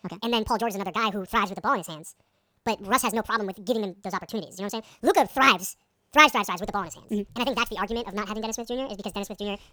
okay and then paul george is another guy who thrives with the ball in his hands but russ has no problem with giving them those opportunities you know what i'm saying luca thrives what? Thrives, thrives, thrives with the ball in his hands. Mm-hmm. And I think that's the argument of not having Dennis Smith Jr. is because Dennis Smith Jr.